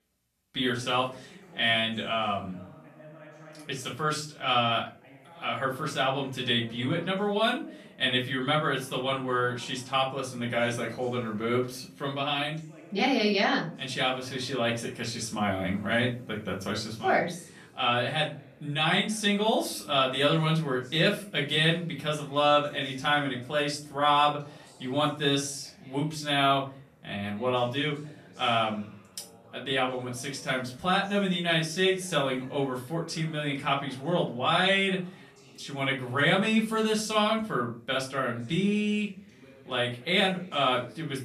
be herself and um it's the first uh uh, her first album to debut at number one and if you remember it's the one where she's topless and the guys like holding her boobs from behind yeah yeah yeah and she obviously she likes it because she's smiling right like that's why she's of smiling. of course uh, it had nine singles uh, the other ones were if again because of love anytime any place throb you want this whoops now and what i'll do um, the album went six times platinum in the united states selling over 14 million copies worldwide she won a Grammy for this song for Best R and B, like, and uh, it was